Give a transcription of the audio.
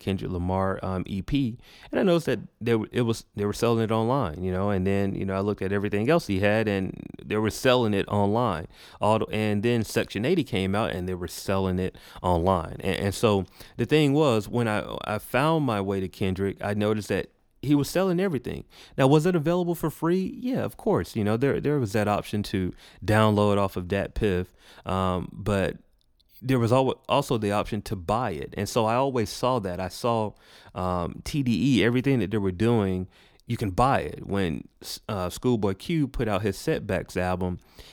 Kendrick Lamar um, EP. And I noticed that they, it was they were selling it online, you know. And then you know I looked at everything else he had, and they were selling it online. All the, and then Section Eighty came out, and they were selling it online. And, and so the thing was, when I, I found my way to Kendrick, I noticed that. He was selling everything. Now, was it available for free? Yeah, of course. You know, there there was that option to download off of that piff, um, but there was also the option to buy it. And so I always saw that I saw um, TDE, everything that they were doing. You can buy it when uh, Schoolboy Q put out his setbacks album.